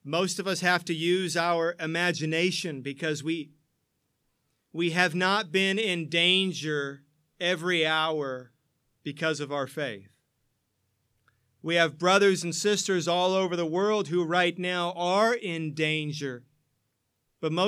Most of us have to use our imagination because we, we have not been in danger every hour because of our faith. We have brothers and sisters all over the world who right now are in danger. But